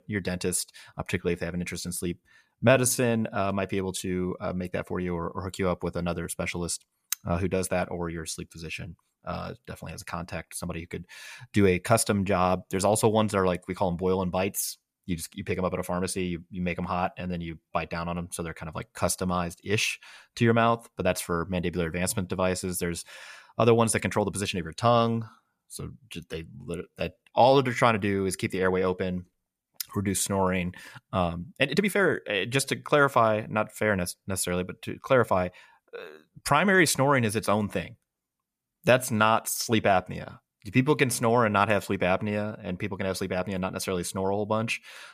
Your dentist, uh, particularly if they have an interest in sleep medicine, uh, might be able to uh, make that for you or, or hook you up with another specialist uh, who does that. Or your sleep physician uh, definitely has a contact somebody who could do a custom job. There's also ones that are like we call them boil and bites. You just you pick them up at a pharmacy. You, you make them hot, and then you bite down on them, so they're kind of like customized ish to your mouth. But that's for mandibular advancement devices. There's other ones that control the position of your tongue. So just they that all they're trying to do is keep the airway open, reduce snoring. Um, and, and to be fair, just to clarify, not fairness necessarily, but to clarify, uh, primary snoring is its own thing. That's not sleep apnea. People can snore and not have sleep apnea, and people can have sleep apnea and not necessarily snore a whole bunch.